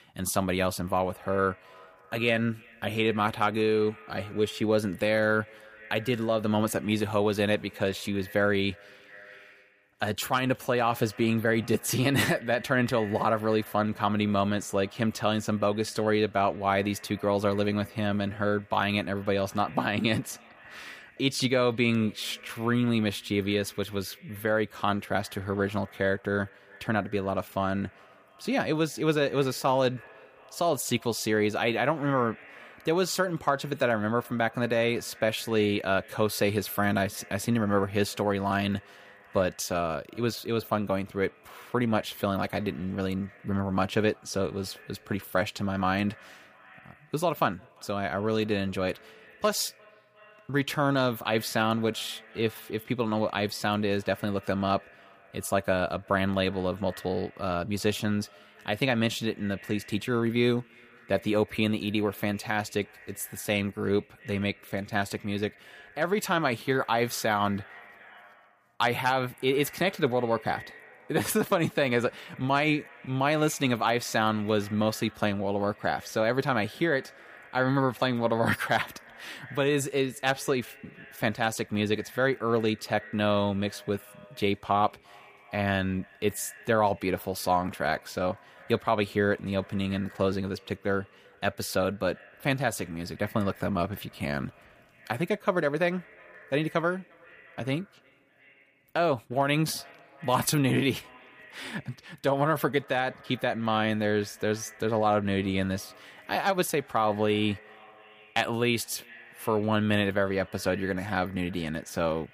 and somebody else involved with her. Again, I hated Matagu. I wish she wasn't there. I did love the moments that Mizuho was in it because she was very uh, trying to play off as being very ditzy, and that turned into a lot of really fun comedy moments like him telling some bogus story about why these two girls are living with him and her buying it and everybody else not buying it. Ichigo being extremely mischievous, which was very contrast to her original character, turned out to be a lot of fun. So yeah, it was it was a it was a solid solid sequel series. I, I don't remember there was certain parts of it that I remember from back in the day, especially uh, Kosei his friend. I, I seem to remember his storyline, but uh, it was it was fun going through it. Pretty much feeling like I didn't really remember much of it, so it was it was pretty fresh to my mind. Uh, it was a lot of fun, so I, I really did enjoy it. Plus. Return of Ive Sound, which if, if people don't know what Ive Sound is, definitely look them up. It's like a, a brand label of multiple uh, musicians. I think I mentioned it in the Please Teacher Review that the OP and the ED were fantastic. It's the same group. They make fantastic music. Every time I hear Ive Sound, I have – it's connected to World of Warcraft. That's the funny thing is my, my listening of Ive Sound was mostly playing World of Warcraft. So every time I hear it, I remember playing World of Warcraft. But it's it's absolutely fantastic music. It's very early techno mixed with J-pop, and it's they're all beautiful song tracks. So you'll probably hear it in the opening and the closing of this particular episode. But fantastic music. Definitely look them up if you can. I think I covered everything. I need to cover. I think. Oh, warnings! Lots of nudity. Don't want to forget that. Keep that in mind. There's there's there's a lot of nudity in this. I, I would say probably at least for one minute of every episode you're going to have nudity in it so